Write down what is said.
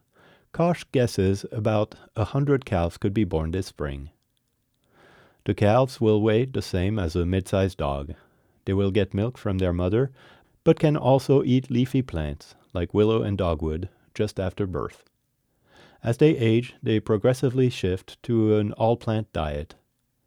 kosh guesses about a hundred calves could be born this spring. the calves will weigh the same as a mid sized dog they will get milk from their mother but can also eat leafy plants like willow and dogwood just after birth. As they age, they progressively shift to an all plant diet.